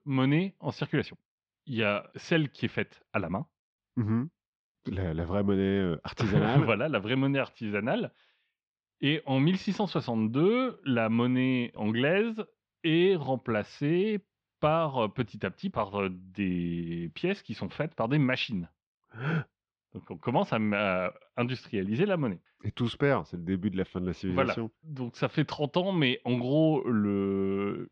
monnaies en circulation. Il y a celle qui est faite à la main. Mm-hmm. La, la vraie monnaie artisanale. voilà, la vraie monnaie artisanale. Et en 1662, la monnaie anglaise est remplacée par petit à petit, par des pièces qui sont faites par des machines. Donc, on commence à industrialiser la monnaie. Et tout se perd, c'est le début de la fin de la civilisation. Voilà. Donc, ça fait 30 ans, mais en gros, le...